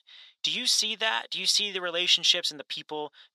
Do you see that? Do you see the relationships and the people